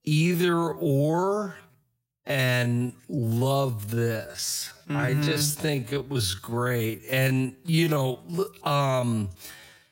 either or. And love this. Mm-hmm. I just think it was great. And you know, um,